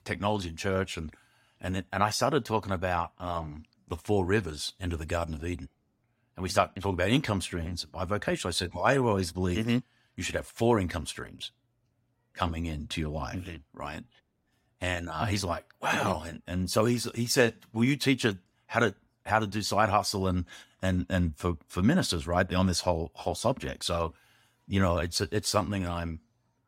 technology in church and, and, then, and I started talking about um, the four rivers into the Garden of Eden and we started mm-hmm. talking about income streams by vocation I said well I always believe mm-hmm. you should have four income streams coming into your life right and uh, he's like wow and, and so he's he said will you teach her how to how to do side hustle and and and for, for ministers right on this whole whole subject so you know it's it's something i'm